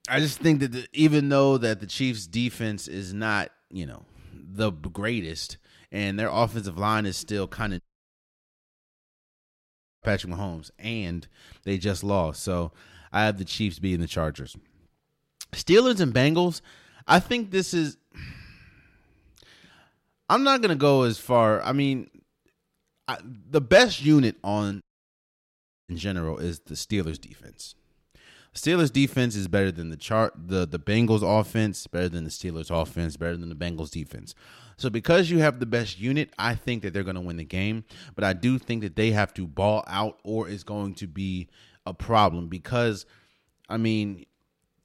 I just think that the, even though that the Chiefs defense is not, you know, the greatest and their offensive line is still kind of have Patrick Mahomes and they just lost. So I have the Chiefs beating the Chargers. Steelers and Bengals. I think this is I'm not going to go as far. I mean I, the best unit on in general is the Steelers defense. Steelers defense is better than the char, the, the Bengals offense, better than the Steelers offense, better than the Bengals defense. So because you have the best unit, I think that they're going to win the game, but I do think that they have to ball out or it's going to be a problem because I mean